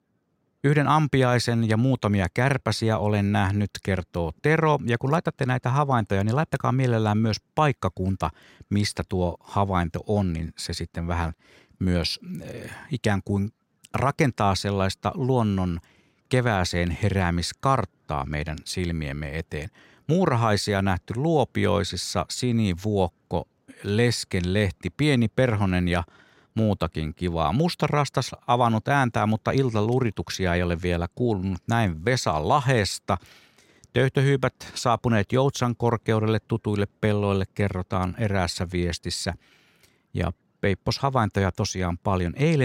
Yhden ampiaisen ja muutamia kärpäsiä olen nähnyt, kertoo Tero. Ja kun laitatte näitä havaintoja, niin laittakaa mielellään myös paikkakunta, mistä tuo havainto on, niin se sitten vähän myös ikään kuin rakentaa sellaista luonnon kevääseen heräämiskarttaa meidän silmiemme eteen. Muurahaisia nähty luopioisissa, sinivuokko, lesken lehti, pieni perhonen ja muutakin kivaa. Mustarastas avannut ääntää, mutta ilta lurituksia ei ole vielä kuulunut. Näin Vesa Lahesta. Töhtöhyypät saapuneet Joutsan korkeudelle tutuille pelloille kerrotaan eräässä viestissä. Ja peippos havaintoja tosiaan paljon.